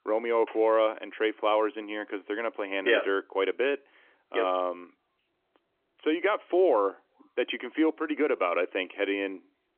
romeo aquara and trey flowers in here because they're going to play hand yeah. in the dirt quite a bit. Yep. Um, so you got four that you can feel pretty good about, i think, heading